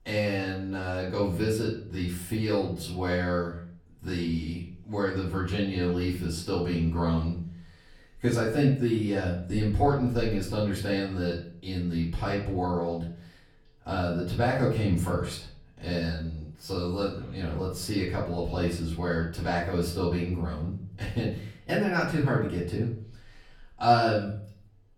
and uh, go visit the fields where the where the Virginia leaf is still being grown, because I think the uh, the important thing is to understand that in the pipe world, uh, the tobacco came first, and so let you know, let's see a couple of places where tobacco is still being grown, and and they're not too hard to get to. Um,